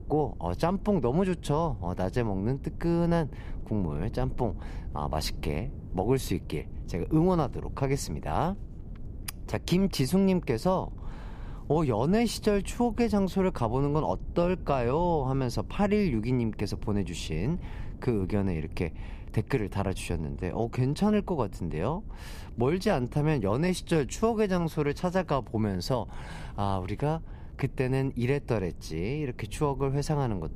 어, 짬뽕 너무 좋죠? 어, 낮에 먹는 뜨끈한 국물, 짬뽕, 아 어, 맛있게 먹을 수 있길 제가 응원하도록 하겠습니다. 자, 김지숙님께서, 어, 연애 시절 추억의 장소를 가보는 건 어떨까요? 하면서 8162님께서 보내주신 그 의견에 이렇게 댓글을 달아주셨는데, 어, 괜찮을 것 같은데요? 멀지 않다면 연애 시절 추억의 장소를 찾아가 보면서, 아, 우리가 그때는 이랬더랬지. 이렇게 추억을 회상하는